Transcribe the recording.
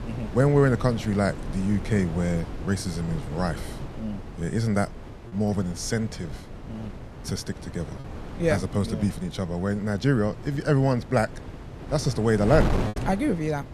When we're in a country like the UK, where racism is rife, mm. isn't that more of an incentive mm. to stick together yeah. as opposed to yeah. beefing each other? When Nigeria, if everyone's black. That's just the way the land. Mm-hmm. I agree with you. That